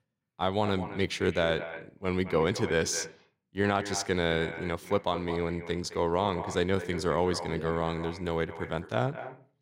I wanna make sure that when we go into this, you're not just gonna, you know, flip on me when things go wrong. Cause I know things are always gonna go wrong and there's no way to prevent that.